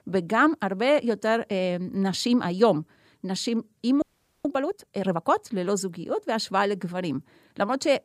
וגם הרבה יותר אה, נשים היום, נשים עם מוגבלות, אה, רווקות, ללא זוגיות, והשוואה לגברים. למרות